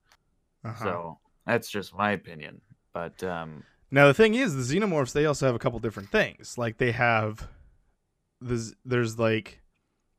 uh-huh. so that's just my opinion but um, now the thing is the xenomorphs they also have a couple different things like they have the, there's like